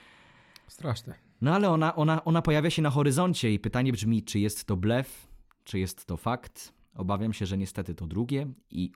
Straszne. No ale ona, ona, ona pojawia się na horyzoncie i pytanie brzmi, czy jest to blef, czy jest to fakt? Obawiam się, że niestety to drugie, i